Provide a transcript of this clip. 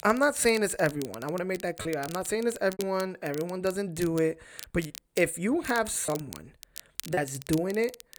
i'm not saying it's everyone i want to make that clear i'm not saying it's everyone everyone doesn't do it but if you have someone that's doing it